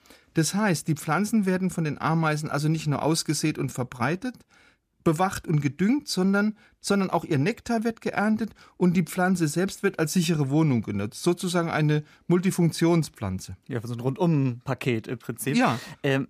Das heißt, die Pflanzen werden von den Ameisen also nicht nur ausgesät und verbreitet bewacht und gedüngt, sondern, sondern auch ihr Nektar wird geerntet und die Pflanze selbst wird als sichere Wohnung genutzt, sozusagen eine Multifunktionspflanze. Ja, so ein Rundum-Paket im Prinzip. Ja. Ähm,